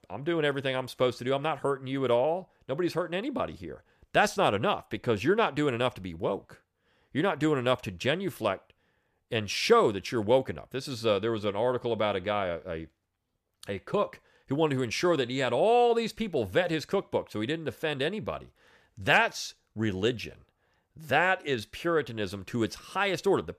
I'm doing everything i'm supposed to do i'm not hurting you at all nobody's hurting anybody here that's not enough because you're not doing enough to be woke you're not doing enough to genuflect and show that you're woken up this is a, there was an article about a guy a, a, a cook who wanted to ensure that he had all these people vet his cookbook so he didn't offend anybody that's religion that is puritanism to its highest order the